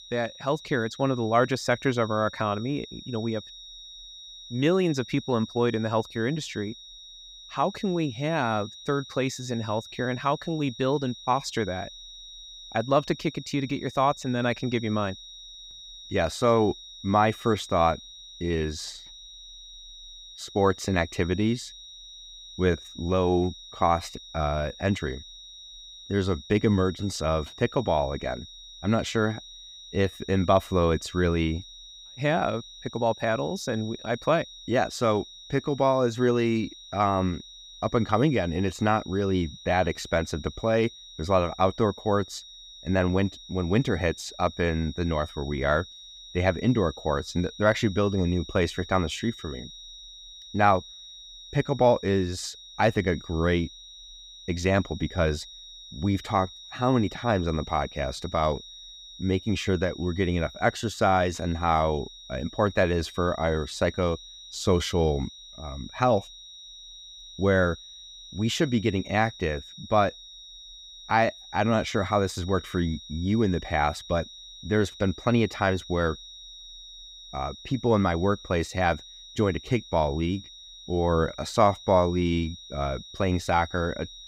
that healthcare it's one of the largest sectors of our economy you know we have millions of people employed in the healthcare industry how can we have third places in healthcare and how can we build and foster that i'd love to kick it to you to get your thoughts and then i can give you mine yeah so my first thought is sports and activities with low cost uh, entry, there's a big emergence of pickleball again. I'm not sure if in Buffalo it's really. I yeah, have pickleball paddles, and we, I play. Yeah, so pickleball is really um, up and coming again, and it's not really that expensive to play. There's a lot of outdoor courts, and then when when winter hits up in the north where we are, they have indoor courts, and they're actually building a new place right down the street for me now. Pickleball is, I think, a great example because we've talked how many times on the podcast about making sure that we're getting enough exercise and how important that is for our psychosocial um, health. Where we should be getting active, but I I'm not sure how this has worked for you in the past. But there's been plenty of times where uh, people in my workplace have joined a kickball league or a softball league uh, playing soccer a